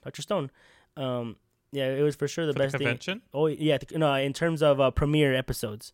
dr Stone. Um, yeah, it was for sure the for best the thing. Oh yeah, th- no, in terms of uh, premiere episodes.